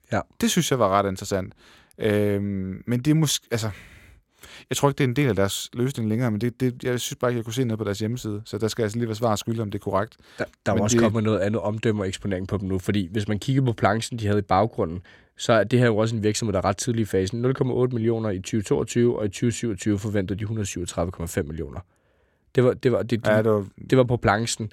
Ja. Det synes jeg var ret interessant. Øhm, men det er måske... Altså, jeg tror ikke, det er en del af deres løsning længere, men det, det, jeg synes bare ikke, jeg kunne se noget på deres hjemmeside, så der skal jeg altså lige være skyld om, det er korrekt. Der, der må også kommet noget andet omdømmer og eksponering på dem nu, fordi hvis man kigger på planchen, de havde i baggrunden, så er det her jo også en virksomhed, der er ret tidlig i fasen. 0,8 millioner i 2022, og i 2027 forventer de 137,5 millioner. Det var, det var, det, Ej, det var, det var på planchen,